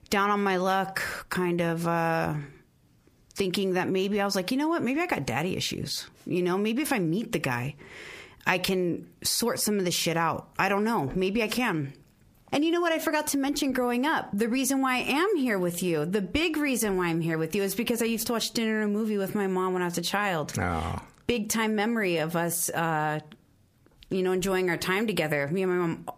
down on my luck kind of uh thinking that maybe i was like you know what maybe i got daddy issues you know maybe if i meet the guy I can sort some of the shit out, I don't know, maybe I can, and you know what I forgot to mention growing up. The reason why I am here with you, the big reason why I'm here with you is because I used to watch dinner and a movie with my mom when I was a child,, oh. big time memory of us uh you know enjoying our time together me and my mom